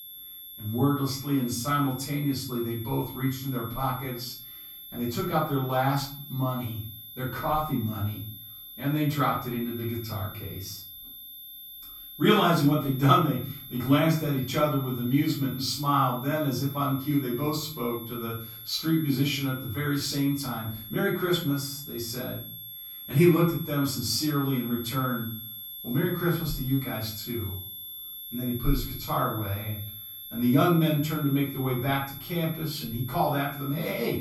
And wordlessly and simultaneously, they both reached in their pockets and they took out their last money, their coffee money, and they dropped it into the guitar case. Realizing what they'd done, they, they glanced at each other with amusement and smiled. Then, as if on cue, they both spoke to the street musician at the very same time. Merry Christmas, they said. And he looked at them sincerely and returned, Well, Merry Christmas to you guys, too. And then he put his guitar away. And the young men turned to make their way back to campus. And he called after them Hey, hey,